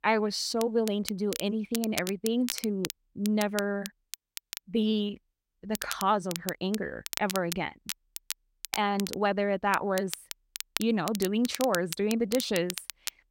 I was so willing to do anything and everything to never be the cause of her anger ever again. And whether that was, you know, doing chores, doing the dishes